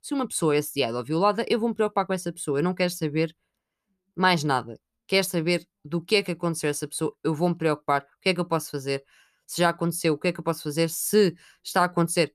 Se uma pessoa é assediada ou violada, eu vou-me preocupar com essa pessoa. Eu não quero saber mais nada. Quero saber do que é que aconteceu a essa pessoa. Eu vou-me preocupar. O que é que eu posso fazer? Se já aconteceu, o que é que eu posso fazer? Se está a acontecer,